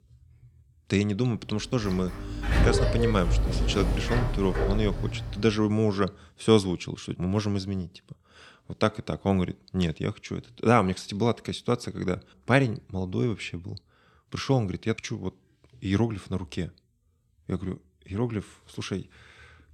да я не думаю, потому что же мы прекрасно понимаем, что если человек пришел на татуировку, он ее хочет. Ты даже ему уже все озвучил, что мы можем изменить. Типа. Вот так и так. Он говорит, нет, я хочу это. Да, у меня, кстати, была такая ситуация, когда парень молодой вообще был. Пришел, он говорит, я хочу вот иероглиф на руке. Я говорю, иероглиф, слушай,